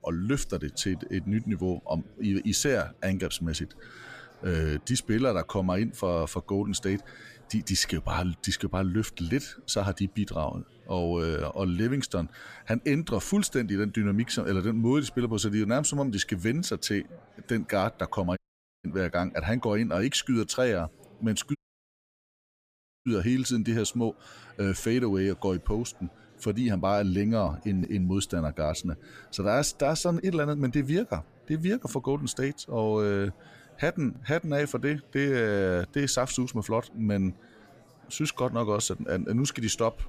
og løfter det til et, et nyt niveau, om især angrebsmæssigt. Øh, de spillere, der kommer ind fra, fra Golden State, de, de, skal jo bare, de skal jo bare løfte lidt, så har de bidraget. Og, øh, og Livingston, han ændrer fuldstændig den dynamik, eller den måde, de spiller på, så det er jo nærmest, som om de skal vende sig til den guard, der kommer ind hver gang, at han går ind og ikke skyder træer, man skyder hele tiden de her små øh, away og går i posten, fordi han bare er længere end, end modstandergarsene. Så der er, der er sådan et eller andet, men det virker. Det virker for Golden State, og øh, hatten, den af for det, det, det er, det er saftsus med flot, men jeg synes godt nok også, at, at nu skal de stoppe